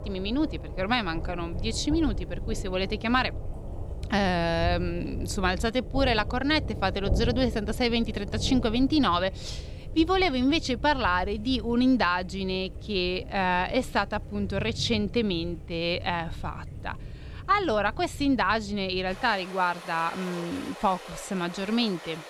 minuti, perché ormai mancano dieci minuti, per cui se volete chiamare, ehm, insomma, alzate pure la cornetta e fate lo 026 20 35 29. Vi volevo invece parlare di un'indagine che eh, è stata appunto recentemente eh, fatta. Allora, questa indagine in realtà riguarda mh, focus maggiormente.